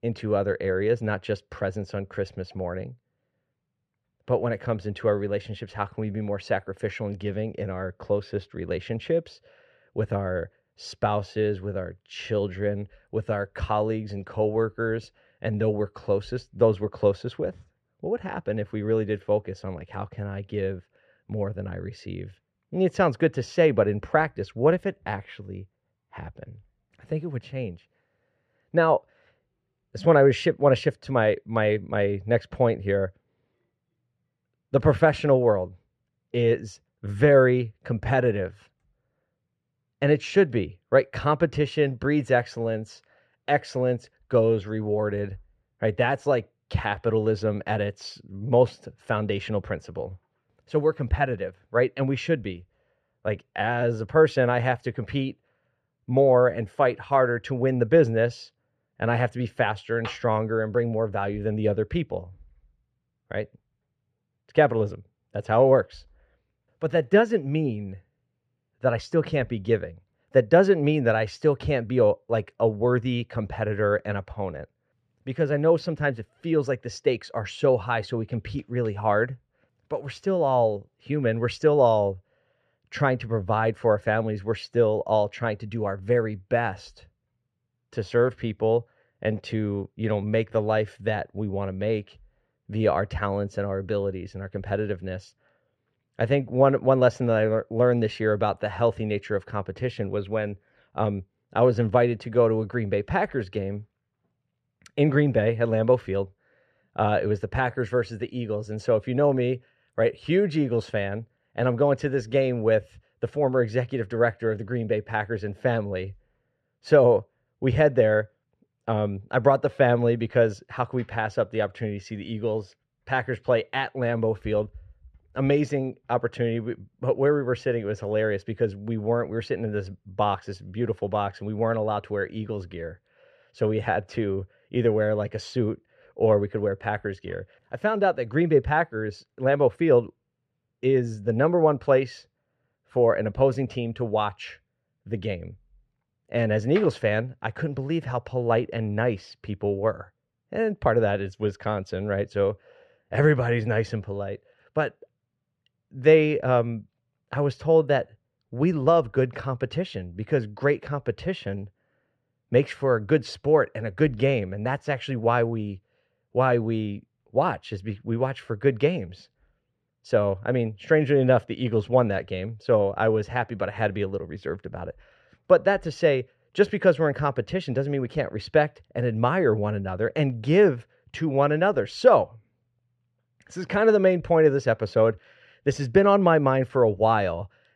into other areas, not just presents on Christmas morning? But when it comes into our relationships, how can we be more sacrificial and giving in our closest relationships with our spouses, with our children, with our colleagues and coworkers? And though we're closest, those we're closest with, what would happen if we really did focus on, like, how can I give more than I receive? I mean, it sounds good to say, but in practice, what if it actually happened? I think it would change. Now, this one I want to shift to my, my, my next point here. The professional world is very competitive, and it should be, right? Competition breeds excellence. Excellence goes rewarded, right? That's like capitalism at its most foundational principle. So we're competitive, right? And we should be. Like, as a person, I have to compete more and fight harder to win the business. And I have to be faster and stronger and bring more value than the other people, right? It's capitalism. That's how it works. But that doesn't mean that I still can't be giving that doesn't mean that i still can't be a, like a worthy competitor and opponent because i know sometimes it feels like the stakes are so high so we compete really hard but we're still all human we're still all trying to provide for our families we're still all trying to do our very best to serve people and to you know make the life that we want to make via our talents and our abilities and our competitiveness i think one, one lesson that i learned this year about the healthy nature of competition was when um, i was invited to go to a green bay packers game in green bay at lambeau field uh, it was the packers versus the eagles and so if you know me right huge eagles fan and i'm going to this game with the former executive director of the green bay packers and family so we head there um, i brought the family because how can we pass up the opportunity to see the eagles packers play at lambeau field Amazing opportunity, we, but where we were sitting, it was hilarious because we weren't, we were sitting in this box, this beautiful box, and we weren't allowed to wear Eagles gear. So we had to either wear like a suit or we could wear Packers gear. I found out that Green Bay Packers, Lambeau Field, is the number one place for an opposing team to watch the game. And as an Eagles fan, I couldn't believe how polite and nice people were. And part of that is Wisconsin, right? So everybody's nice and polite they um i was told that we love good competition because great competition makes for a good sport and a good game and that's actually why we why we watch is we watch for good games so i mean strangely enough the eagles won that game so i was happy but i had to be a little reserved about it but that to say just because we're in competition doesn't mean we can't respect and admire one another and give to one another so this is kind of the main point of this episode this has been on my mind for a while,